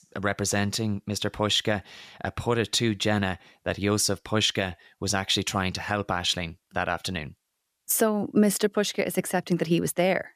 representing Mr. Pushka, uh, put it to Jenna that Yosef Pushka was actually trying to help Ashley that afternoon. So Mr. Pushka is accepting that he was there.